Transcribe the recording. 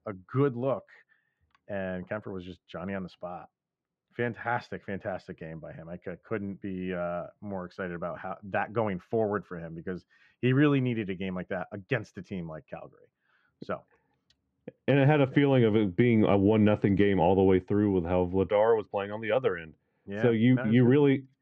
a good look and kempfer was just johnny on the spot fantastic fantastic game by him i c- couldn't be uh, more excited about how, that going forward for him because he really needed a game like that against a team like calgary so and it had a feeling of it being a one nothing game all the way through with how vladar was playing on the other end yeah, so you, you really